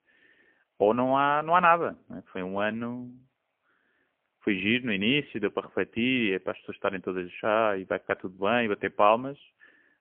ou não há, não há nada, não é? Foi um ano. Foi giro no início, deu para refletir e é para as pessoas estarem todas chá e vai ficar tudo bem e bater palmas,